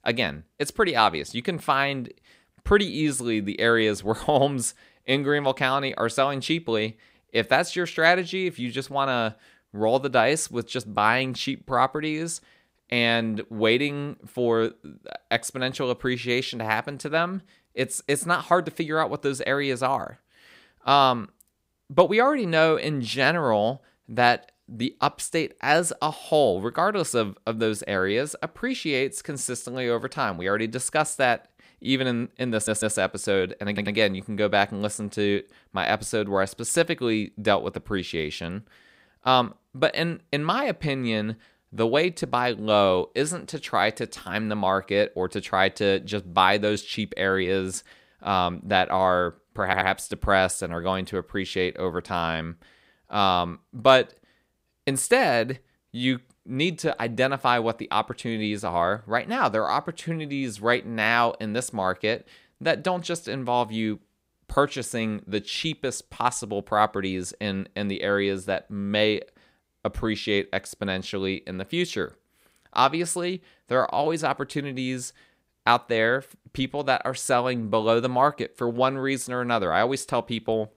again it's pretty obvious you can find pretty easily the areas where homes in greenville county are selling cheaply if that's your strategy if you just want to roll the dice with just buying cheap properties and waiting for exponential appreciation to happen to them it's it's not hard to figure out what those areas are um, but we already know in general that the upstate as a whole, regardless of, of those areas, appreciates consistently over time. We already discussed that even in, in this episode. And again, you can go back and listen to my episode where I specifically dealt with appreciation. Um, but in, in my opinion, the way to buy low isn't to try to time the market or to try to just buy those cheap areas um, that are perhaps depressed and are going to appreciate over time. Um, but Instead, you need to identify what the opportunities are right now. There are opportunities right now in this market that don't just involve you purchasing the cheapest possible properties in in the areas that may appreciate exponentially in the future. Obviously, there are always opportunities out there, people that are selling below the market for one reason or another. I always tell people,